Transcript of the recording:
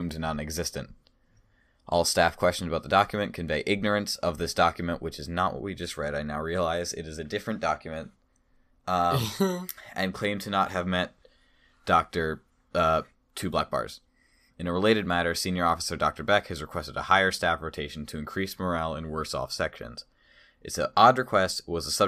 non existent. All staff questions about the document convey ignorance of this document which is not what we just read I now realize it is a different document um, and claim to not have met dr uh, two black bars in a related matter senior officer dr. Beck has requested a higher staff rotation to increase morale in worse off sections It's an odd request it was a